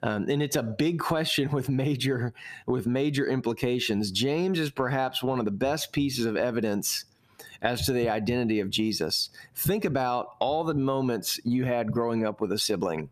and it's a big question with major with major implications james is perhaps one of the best pieces of evidence as to the identity of jesus think about all the moments you had growing up with a sibling